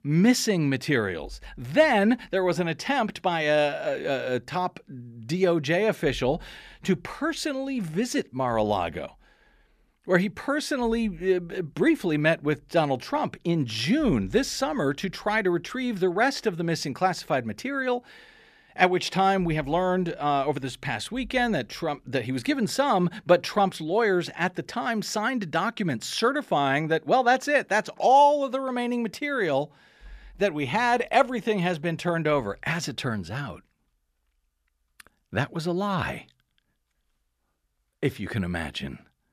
missing materials. Then, there was an attempt by a, a, a top DOJ official to personally visit Mar a Lago where he personally uh, briefly met with donald trump in june this summer to try to retrieve the rest of the missing classified material at which time we have learned uh, over this past weekend that trump that he was given some but trump's lawyers at the time signed documents certifying that well that's it that's all of the remaining material that we had everything has been turned over as it turns out that was a lie if you can imagine